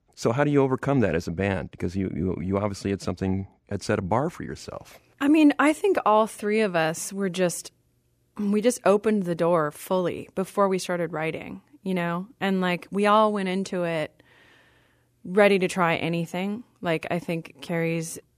so how do you overcome that as a band? Because you, you you obviously had something had set a bar for yourself. I mean, I think all three of us were just we just opened the door fully before we started writing, you know, and like we all went into it ready to try anything. Like I think Carrie's